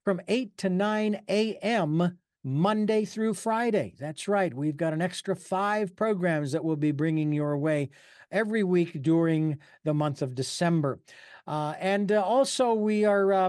from 8 to 9 a.m. Monday through Friday. That's right. We've got an extra five programs that we'll be bringing your way every week during the month of December, uh, and uh, also we are